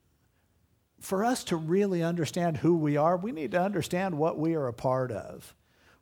for us to really understand who we are, we need to understand what we are a part of,